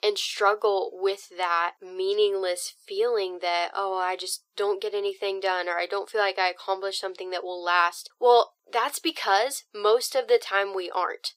and struggle with that meaningless feeling that, Oh, I just don't get anything done or I don't feel like I accomplished something that will last. Well, that's because most of the time we aren't.